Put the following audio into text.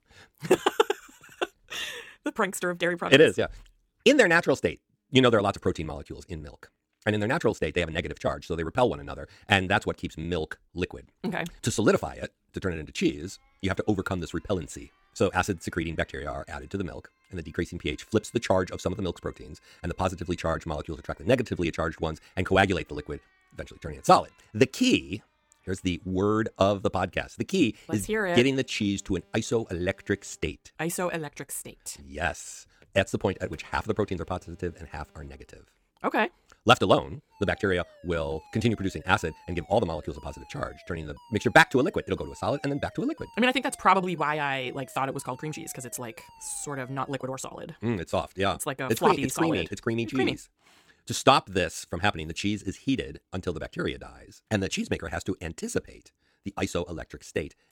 the prankster of dairy products. It is, yeah. In their natural state, you know, there are lots of protein molecules in milk. And in their natural state, they have a negative charge. So they repel one another. And that's what keeps milk liquid. Okay. To solidify it, to turn it into cheese, you have to overcome this repellency. So acid secreting bacteria are added to the milk. And the decreasing pH flips the charge of some of the milk's proteins. And the positively charged molecules attract the negatively charged ones and coagulate the liquid, eventually turning it solid. The key here's the word of the podcast. The key Let's is getting the cheese to an isoelectric state. Isoelectric state. Yes. That's the point at which half of the proteins are positive and half are negative. Okay. Left alone, the bacteria will continue producing acid and give all the molecules a positive charge, turning the Mixture back to a liquid. It'll go to a solid and then back to a liquid. I mean, I think that's probably why I like thought it was called cream cheese because it's like sort of not liquid or solid. Mm, it's soft. Yeah. It's like a it's floppy cre- it's solid. Creamy. It's creamy it's cheese. Creamy. To stop this from happening, the cheese is heated until the bacteria dies and the cheesemaker has to anticipate the isoelectric state